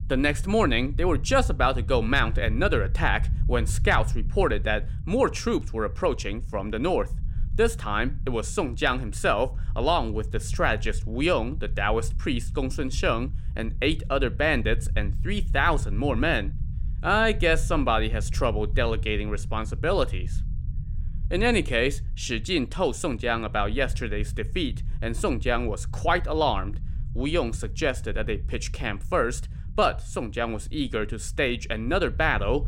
The next morning, they were just about to go mount another attack when scouts reported that more troops were approaching from the north. This time, it was Song Jiang himself, along with the strategist Wu Yong, the Taoist priest Gong Sun Sheng, and eight other bandits and three thousand more men. I guess somebody has trouble delegating responsibilities. In any case, Shi Jin told Song Jiang about yesterday's defeat, and Song Jiang was quite alarmed. Wu Yong suggested that they pitch camp first, but Song Jiang was eager to stage another battle,